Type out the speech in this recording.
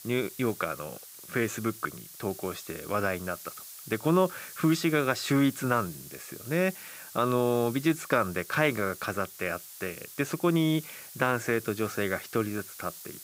ニューヨーカーのフェイスブックに投稿して話題になったと。あの美術館で絵画が飾ってあってでそこに男性と女性が1人ずつ立ってい